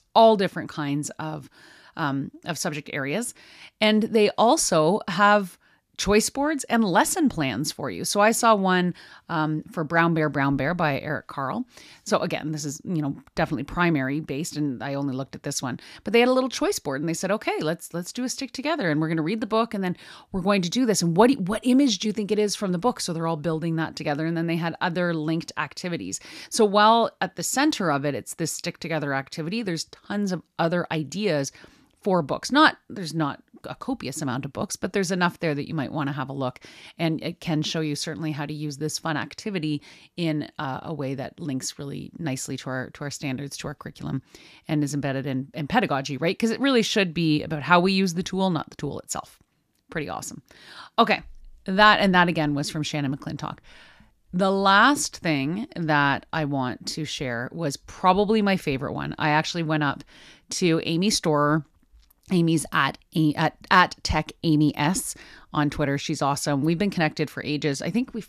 all different kinds of um of subject areas, and they also have choice boards and lesson plans for you so i saw one um, for brown bear brown bear by eric carl so again this is you know definitely primary based and i only looked at this one but they had a little choice board and they said okay let's let's do a stick together and we're going to read the book and then we're going to do this and what what image do you think it is from the book so they're all building that together and then they had other linked activities so while at the center of it it's this stick together activity there's tons of other ideas Four books. Not there's not a copious amount of books, but there's enough there that you might want to have a look, and it can show you certainly how to use this fun activity in uh, a way that links really nicely to our to our standards, to our curriculum, and is embedded in in pedagogy, right? Because it really should be about how we use the tool, not the tool itself. Pretty awesome. Okay, that and that again was from Shannon McClintock. The last thing that I want to share was probably my favorite one. I actually went up to Amy store. Amy's at at, at Tech Amy S on Twitter. She's awesome. We've been connected for ages. I think we